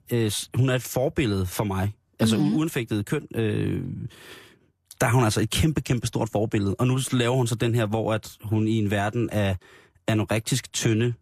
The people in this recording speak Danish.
hun er et forbillede for mig. Altså mm-hmm. uden køn, køn, øh, der er hun altså et kæmpe kæmpe stort forbillede. Og nu laver hun så den her, hvor at hun i en verden af anorektisk tynde